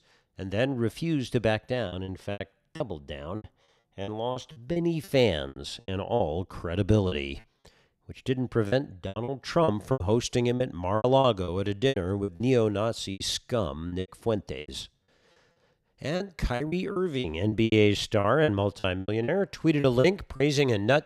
and then refused to back down, in fact, doubled down. And lost many fans and all credibility, which didn't prevent Donald Trump from hosting him at Mar-a-Lago at a dinner with neo-Nazi scum Nick Fuentes. And Kyrie Irving, NBA star and multimillionaire, tweeted a link praising a